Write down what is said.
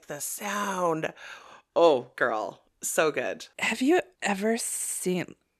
the sound. Oh, girl, so good. Have you ever seen